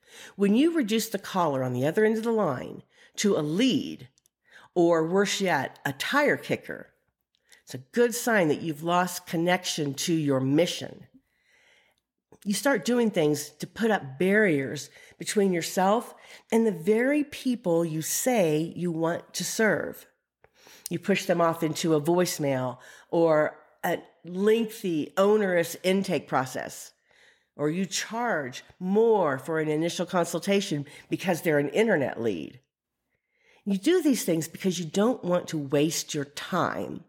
When you reduce the caller on the other end of the line to a lead or worse yet, a tire kicker, it's a good sign that you've lost connection to your mission. You start doing things to put up barriers between yourself and the very people you say you want to serve. You push them off into a voicemail or a lengthy, onerous intake process. Or you charge more for an initial consultation because they're an internet lead. You do these things because you don't want to waste your time